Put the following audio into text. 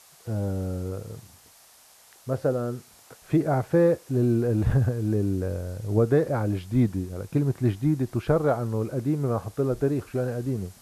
مثلا في اعفاء لل... لل... للودائع الجديده كلمه الجديده تشرع انه القديمه ما حط لها تاريخ شو يعني قديمه